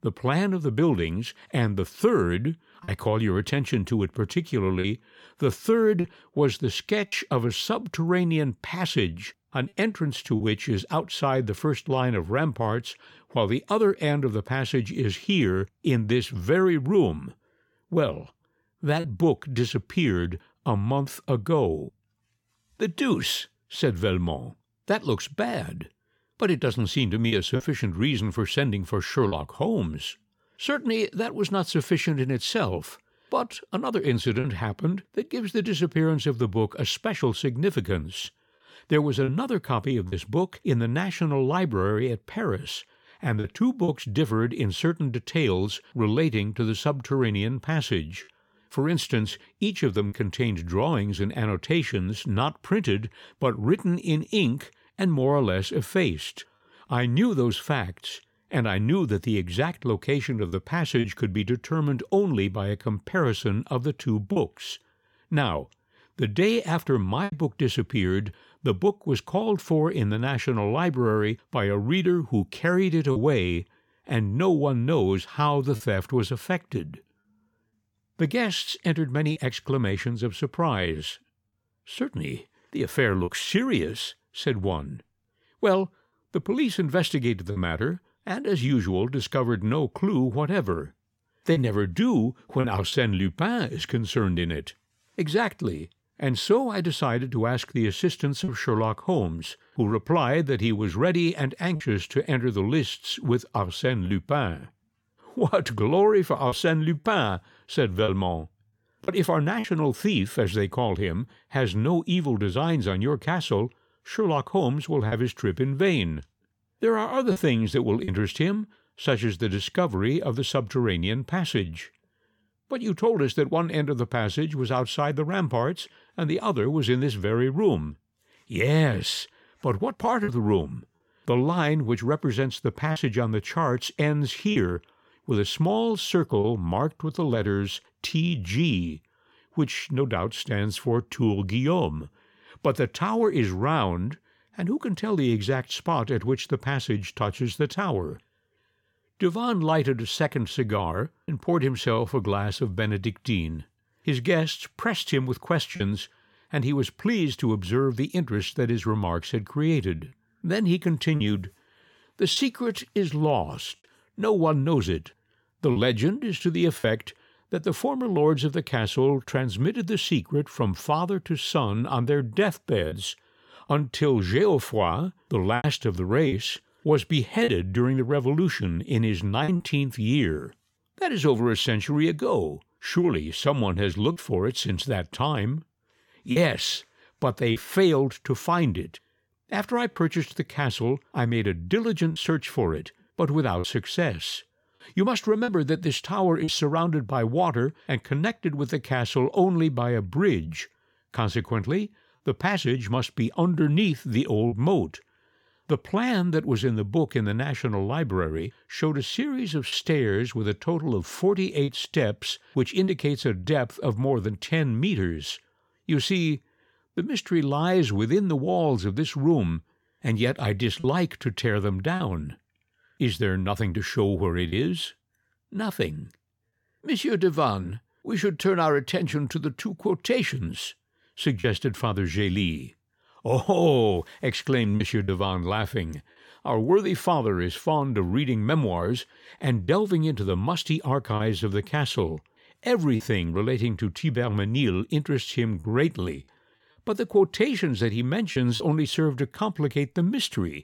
the plan of the buildings, and the third, I call your attention to it particularly, the third was the sketch of a subterranean passage, an entrance to which is outside the first line of ramparts, while the other end of the passage is here, in this very room. Well, that book disappeared a month ago. The deuce! said Velmont. That looks bad. But it doesn't seem to me a sufficient reason for sending for Sherlock Holmes. Certainly, that was not sufficient in itself. But another incident happened that gives the disappearance of the book a special significance. There was another copy of this book in the National Library at Paris, and the two books differed in certain details relating to the subterranean passage. For instance, each of them contained drawings and annotations, not printed, but written in ink and more or less effaced. I knew those facts, and I knew that the exact location of the passage could be determined only by a comparison of the two books. Now, the day after my book disappeared, the book was called for in the National Library by a reader who carried it away, and no one knows how the theft was effected. The guests entered many exclamations of surprise, certainly, the affair looks serious, said one. Well, the police investigated the matter, and, as usual, discovered no clue whatever. They never do when Arsene Lupin is concerned in it, exactly, and so I decided to ask the assistance of Sherlock Holmes, who replied that he was ready and anxious to enter the lists with Arsene Lupin. What glory for Arsène Lupin," said Velmont. "But if our national thief, as they call him, has no evil designs on your castle, Sherlock Holmes will have his trip in vain. There are other things that will interest him, such as the discovery of the subterranean passage. But you told us that one end of the passage was outside the ramparts and the other was in this very room. Yes, but what part of the room? The line which represents the passage on the charts ends here with a small circle marked with the letters t g which no doubt stands for tour guillaume but the tower is round and who can tell the exact spot at which the passage touches the tower duvan lighted a second cigar and poured himself a glass of benedictine his guests pressed him with questions and he was pleased to observe the interest that his remarks had created then he continued the secret is lost no one knows it. The legend is to the effect that the former lords of the castle transmitted the secret from father to son on their deathbeds, until Geoffroy, the last of the race, was beheaded during the Revolution in his nineteenth year. That is over a century ago. Surely someone has looked for it since that time. Yes, but they failed to find it. After I purchased the castle I made a diligent search for it, but without success. You must remember that this tower is surrounded by water and connected with the castle only by a bridge. Consequently, the passage must be underneath the old moat. The plan that was in the book in the National Library showed a series of stairs with a total of forty eight steps, which indicates a depth of more than ten meters. You see, the mystery lies within the walls of this room, and yet I dislike to tear them down. Is there nothing to show where it is? Nothing. Monsieur Devane, we should turn our attention to the two quotations, suggested Father Gély. Oh, exclaimed Monsieur Devane, laughing. Our worthy father is fond of reading memoirs and delving into the musty archives of the castle. Everything relating to Thibermesnil interests him greatly. But the quotations that he mentions only serve to complicate the mystery